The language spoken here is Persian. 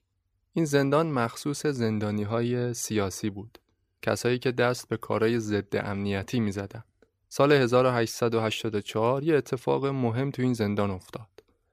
این زندان مخصوص زندانی های سیاسی بود کسایی که دست به کارای ضد امنیتی می زدن. سال 1884 یه اتفاق مهم تو این زندان افتاد.